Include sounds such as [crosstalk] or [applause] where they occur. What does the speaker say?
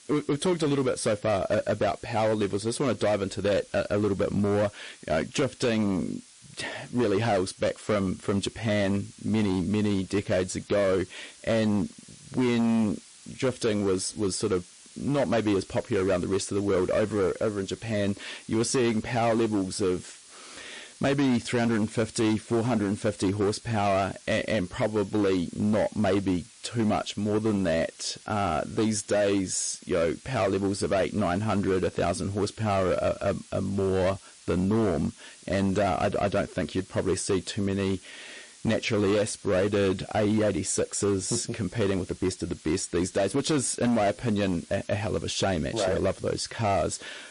we've talked a little bit so far about power levels. I just want to dive into that a little bit more. You know, drifting really hails back from from Japan many many decades ago and when drifting was was sort of not maybe as popular around the rest of the world over over in Japan, you were seeing power levels of maybe 350, 450 horsepower and, and probably not maybe too much more than that. Uh, these days, you know, power levels of eight, 900, 1,000 horsepower are, are, are more the norm. and uh, I, I don't think you'd probably see too many naturally aspirated ae86s [laughs] competing with the best of the best these days, which is, in my opinion, a, a hell of a shame. actually, right. i love those cars.